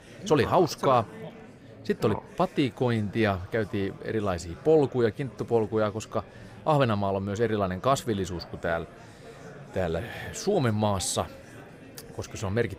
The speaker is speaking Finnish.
Se oli hauskaa, sitten joo. oli patikointia, käytiin erilaisia polkuja, kinttupolkuja, koska Ahvenanmaalla on myös erilainen kasvillisuus kuin täällä, täällä Suomen maassa, koska se on